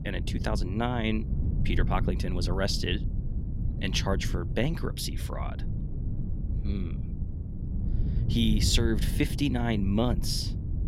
And in 2009, Peter Pocklington was arrested and charged for bankruptcy fraud. Hmm. He served 59 months